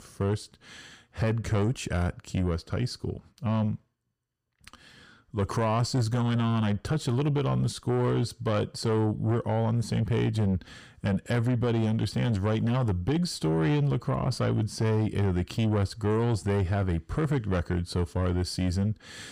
first head coach at Key West High School. Um, Lacrosse is going on. I touched a little bit on the scores, but so we're all on the same page, and and everybody understands right now the big story in lacrosse, I would say, is the Key West girls. They have a perfect record so far this season.